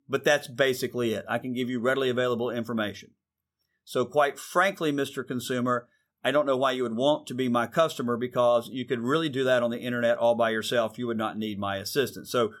But that's basically it. I can give you readily available information. So, quite frankly, Mr. Consumer, I don't know why you would want to be my customer because you could really do that on the internet all by yourself. You would not need my assistance. So,